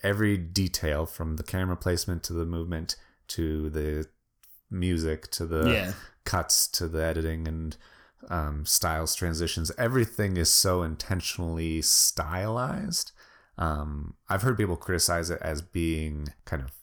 every detail from the camera placement to the movement to the music to the yeah. cuts to the editing and um, styles transitions. Everything is so intentionally stylized. Um, I've heard people criticize it as being kind of